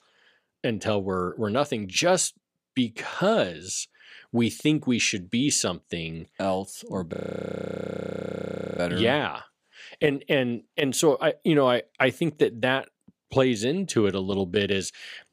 until we're we're nothing just because we think we should be something else or better. Yeah, and and and so I you know I I think that that plays into it a little bit is